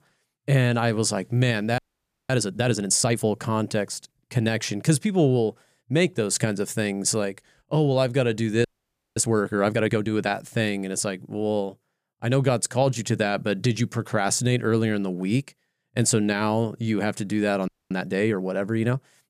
and i was like man that is a that is an insightful context connection cuz people will Make those kinds of things like, "Oh well, I've got to do this work or I've got to go do that thing," and it's like, well, I know God's called you to that, but did you procrastinate earlier in the week? And so now you have to do that on that day or whatever you know?